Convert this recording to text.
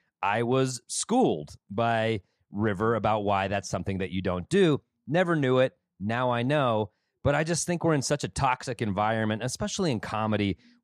I was schooled by River about why that's something that you don't do. Never knew it. Now I know. But I just think we're in such a toxic environment, especially in comedy,